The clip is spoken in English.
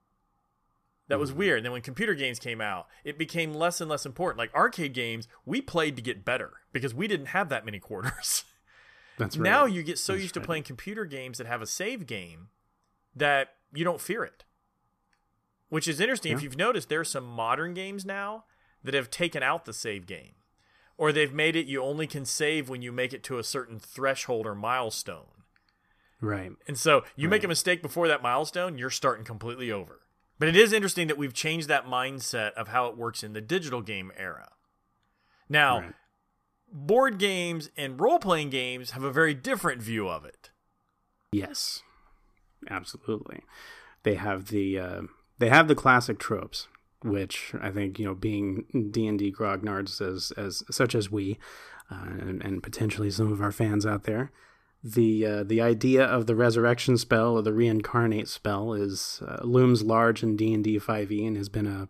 That mm-hmm. was weird. And then when computer games came out, it became less and less important. Like arcade games, we played to get better because we didn't have that many quarters. That's now right. you get so That's used right. to playing computer games that have a save game that you don't fear it. Which is interesting. Yeah. If you've noticed, there are some modern games now that have taken out the save game. Or they've made it you only can save when you make it to a certain threshold or milestone. Right. And so you right. make a mistake before that milestone, you're starting completely over. But it is interesting that we've changed that mindset of how it works in the digital game era. Now, right. board games and role playing games have a very different view of it. Yes. Absolutely. They have the, uh, they have the classic tropes. Which I think you know, being D and D Grognards as, as such as we, uh, and, and potentially some of our fans out there, the uh, the idea of the resurrection spell or the reincarnate spell is uh, looms large in D and D Five E and has been a